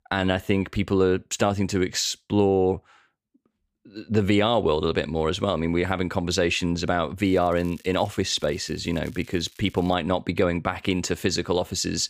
and i think people are starting to explore the vr world a little bit more as well i mean we're having conversations about vr in in office spaces you know because people might not be going back into physical offices